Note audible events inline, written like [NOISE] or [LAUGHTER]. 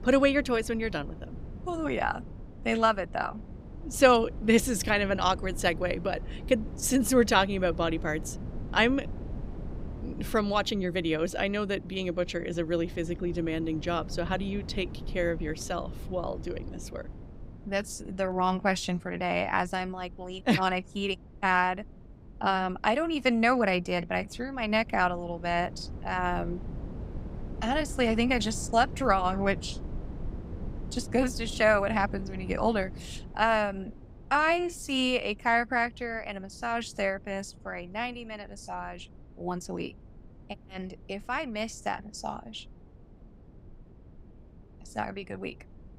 Put away your toys when you're done with them. Oh yeah, they love it though. So this is kind of an awkward segue, but could, since we're talking about body parts, I'm from watching your videos. I know that being a butcher is a really physically demanding job. So how do you take care of yourself while doing this work? That's the wrong question for today. As I'm like leaning on a heating [LAUGHS] pad, um, I don't even know what I did, but I threw my neck out a little bit. Um, honestly, I think I just slept wrong, which. Just goes to show what happens when you get older. Um, I see a chiropractor and a massage therapist for a 90 minute massage once a week. And if I miss that massage, it's not going be a good week.